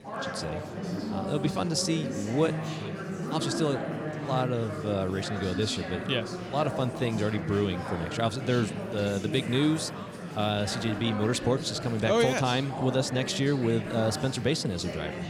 I should say uh, it'll be fun to see what. Obviously, still a lot of uh, racing to go this year, but yes, a lot of fun things already brewing for next year. Obviously, there's the, the big news: uh, CJB Motorsports is coming back oh, full yes. time with us next year with uh, Spencer Basin as a driver.